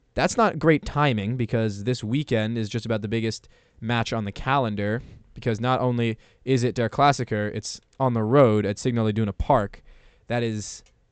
that's not great timing because this weekend is just about the biggest match on the calendar because not only is it Der Klassiker, it's on the road at Signal Iduna Park that is